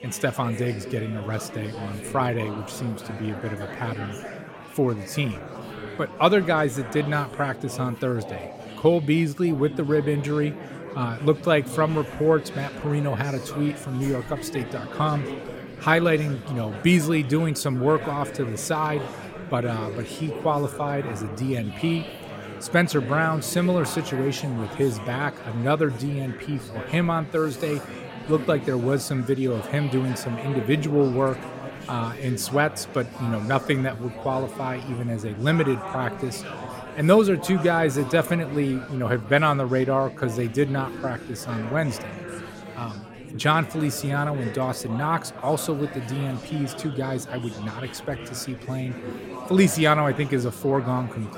and stefan diggs getting a rest day on friday which seems to be a bit of a pattern for the team but other guys that did not practice on thursday cole beasley with the rib injury uh, looked like from reports matt perino had a tweet from newyorkupstate.com highlighting you know beasley doing some work off to the side but uh, but he qualified as a dnp spencer brown similar situation with his back another dnp for him on thursday looked like there was some video of him doing some individual work in uh, sweats but you know nothing that would qualify even as a limited practice and those are two guys that definitely you know have been on the radar because they did not practice on wednesday um, john feliciano and dawson knox also with the dnp's two guys i would not expect to see playing feliciano i think is a foregone